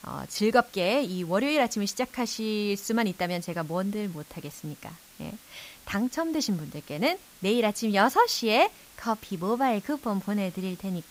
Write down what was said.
어 즐겁게 이 월요일 아침을 시작하실 수만 있다면 제가 뭔들 못하겠습니까? 예. 당첨되신 분들께는 내일 아침 6시에 커피 모바일 쿠폰 보내드릴